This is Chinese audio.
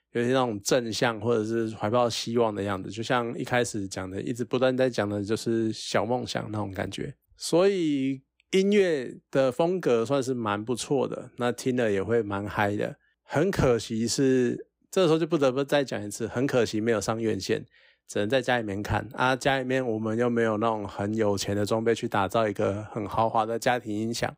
有些那种正向或者是怀抱希望的样子，就像一开始讲的，一直不断在讲的就是小梦想那种感觉。所以音乐的风格算是蛮不错的，那听了也会蛮嗨的。很可惜是。这时候就不得不再讲一次，很可惜没有上院线，只能在家里面看啊。家里面我们又没有那种很有钱的装备去打造一个很豪华的家庭音响